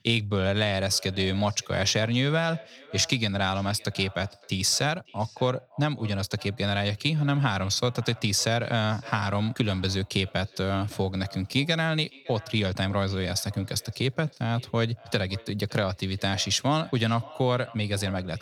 égből leereszkedő macska esernyővel, és kigenerálom ezt a képet tízszer, akkor nem ugyanazt a kép generálja ki, hanem háromszor, tehát egy tízszer három különböző képet fog nekünk kigenerálni, ott real-time rajzolja ezt nekünk ezt a képet, tehát hogy tényleg itt a kreativitás is van, ugyanakkor még ezért meg